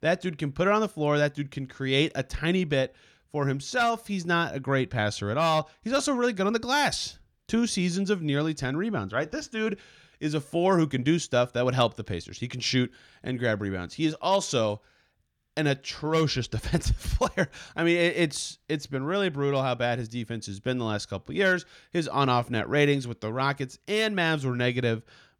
That dude can put it on the floor. That dude can create a tiny bit for himself. He's not a great passer at all. He's also really good on the glass. Two seasons of nearly 10 rebounds, right? This dude is a four who can do stuff that would help the Pacers. He can shoot and grab rebounds. He is also an atrocious defensive player. I mean, it's it's been really brutal how bad his defense has been the last couple of years. His on off net ratings with the Rockets and Mavs were negative,